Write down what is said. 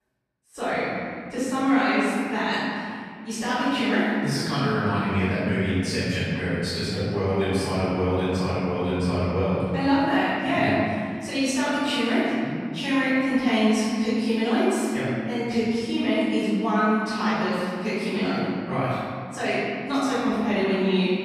So, to summarize that you start with turmeric. This is kind of reminding me of that movie Inception where it's just a world inside a world inside a world inside a world. I love that. Yeah. yeah. So you start with turmeric. Mm-hmm. Turmeric contains curcuminoids. Yep. And curcumin is one type of curcuminoid. Right. So not so complicated when you